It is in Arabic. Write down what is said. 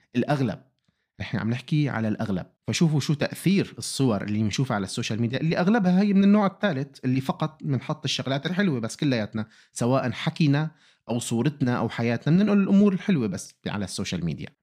الاغلب نحن عم نحكي على الاغلب فشوفوا شو تاثير الصور اللي بنشوفها على السوشيال ميديا اللي اغلبها هي من النوع الثالث اللي فقط بنحط الشغلات الحلوه بس كلياتنا سواء حكينا او صورتنا او حياتنا بننقل الامور الحلوه بس على السوشيال ميديا